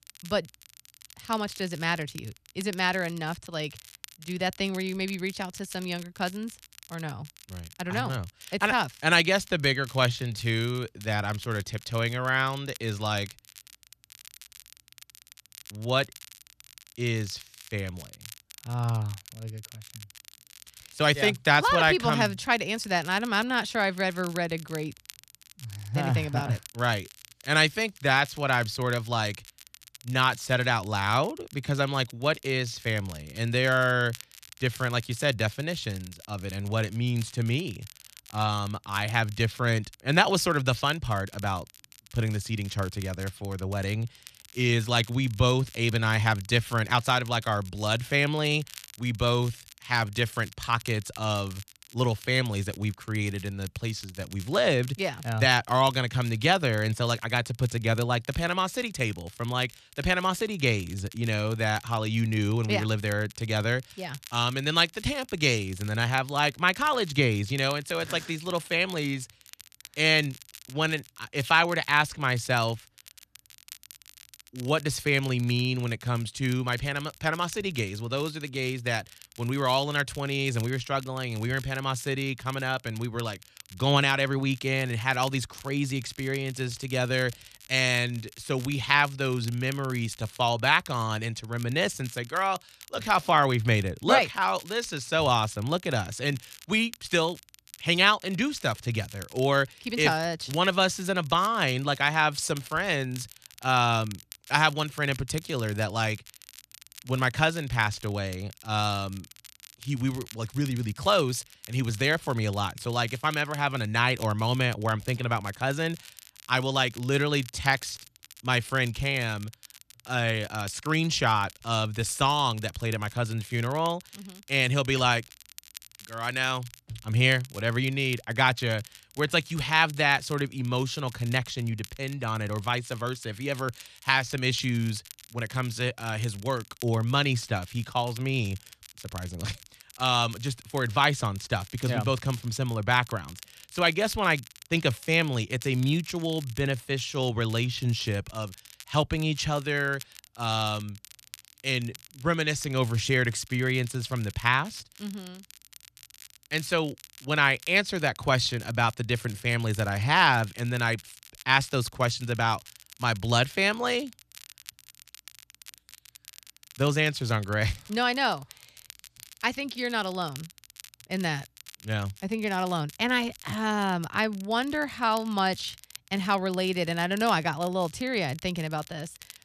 But how much does it matter to you? Is it matter enough to like do that thing where you maybe reach out to some younger cousins or no? Right. I don't know. I don't know. It's and tough. I, and I guess the bigger question too that I'm sort of tiptoeing around is like what is family? Ah, oh, what a good question. So I yeah. think that's a lot what of people I people have tried to answer that. And I don't, I'm not sure I've ever read a great anything about it. Right. And I think that's what I've sort of like not said it out loud because I'm like, what is family? And there are different, like you said, definitions of it and what it means to me. Um, I have different, and that was sort of the fun part about putting the seating chart together for the wedding is like, we both, Abe and I, have different, outside of like our blood family, we both have different pockets of little families that we've created in the places that we've lived yeah. Yeah. that are all gonna come together. And so like I got to put together like the Panama City table from like the Panama City gays, you know, that Holly you knew and yeah. we lived there together. Yeah. Um and then like the Tampa gays. And then I have like my college gays, you know. And so it's like these little families. And when an, if I were to ask myself, what does family mean when it comes to my Panama, Panama City gays? Well, those are the gays that when we were all in our 20s and we were struggling and we were in Panama City coming up and we were like going out every weekend and had all these crazy experiences together. And so we have those memories to fall back on and to reminisce and say, girl, look how far we've made it. Look right. how this is so awesome. Look at us. And we still hang out and do stuff together. Or Keep in if touch. one of us is in a bind. Like I have some friends. um i have one friend in particular that like when my cousin passed away um he we were like really really close and he was there for me a lot so like if i'm ever having a night or a moment where i'm thinking about my cousin i will like literally text my friend cam a, a screenshot of the song that played at my cousin's funeral mm-hmm. and he'll be like girl i know I'm here. Whatever you need, I got gotcha. you. Where it's like you have that sort of emotional connection. You depend on it, or vice versa. If he ever has some issues when it comes to uh, his work or money stuff, he calls me, surprisingly, um, just for advice on stuff because yeah. we both come from similar backgrounds. So I guess when I think of family, it's a mutual beneficial relationship of helping each other um, and reminiscing over shared experiences from the past. Mm-hmm. And so when I answer that question about the different families that I have, and then I f- ask those questions about my blood family, those answers aren't gray. No, I know. I think you're not alone in that. No, yeah. I think you're not alone. And I, um, I wonder how much and how related. And I don't know. I got a little teary-eyed thinking about this.